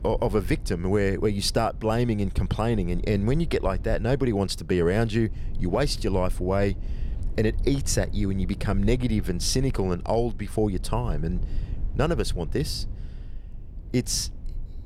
of a victim where, where you start blaming and complaining and, and when you get like that, nobody wants to be around you, you waste your life away and it eats at you and you become negative and cynical and old before your time and None of us want this. It's